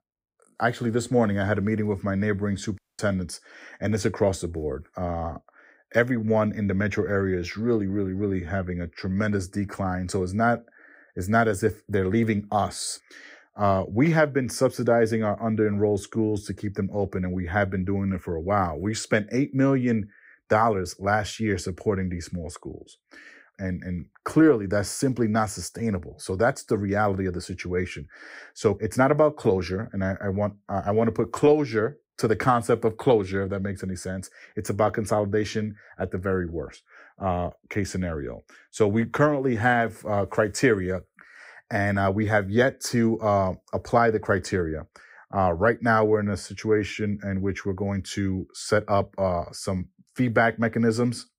actually this morning I had a meeting with my neighboring superintendents and it's across the board. Uh, everyone in the metro area is really, really, really having a tremendous decline. So it's not, it's not as if they're leaving us. Uh, we have been subsidizing our under enrolled schools to keep them open and we have been doing it for a while. We spent $8 million last year supporting these small schools. And, and clearly that's simply not sustainable. So that's the reality of the situation. So it's not about closure. And I, I want, I want to put closure to the concept of closure. If that makes any sense, it's about consolidation at the very worst, uh, case scenario. So we currently have, uh, criteria and uh, we have yet to uh, apply the criteria uh, right now we're in a situation in which we're going to set up uh, some feedback mechanisms